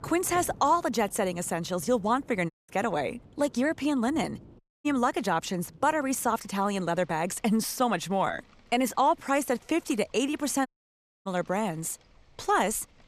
Quince has all the jet-setting essentials you'll want for your next getaway, like European linen, premium luggage options, buttery soft Italian leather bags, and so much more. And is all priced at 50 to 80 percent similar brands. Plus,